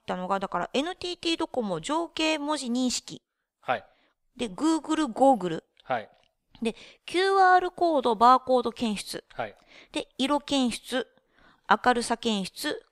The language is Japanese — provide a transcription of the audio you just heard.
たのが、だから NTT ドコモ情景文字認識。はい。で、Google、Google。はい。で、QR コード、バーコード検出。はい。で、色検出。明るさ検出